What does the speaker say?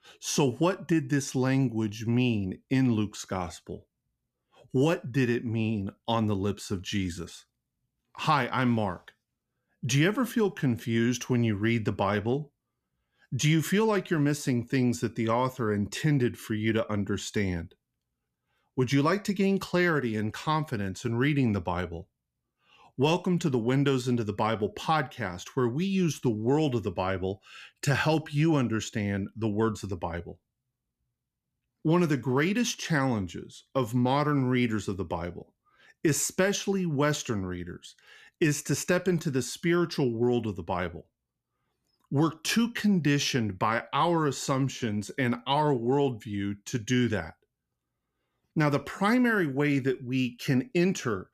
So, what did this language mean in Luke's Gospel? What did it mean on the lips of Jesus? Hi, I'm Mark. Do you ever feel confused when you read the Bible? Do you feel like you're missing things that the author intended for you to understand? Would you like to gain clarity and confidence in reading the Bible? Welcome to the Windows into the Bible podcast, where we use the world of the Bible to help you understand the words of the Bible. One of the greatest challenges of modern readers of the Bible, especially Western readers, is to step into the spiritual world of the Bible. We're too conditioned by our assumptions and our worldview to do that. Now, the primary way that we can enter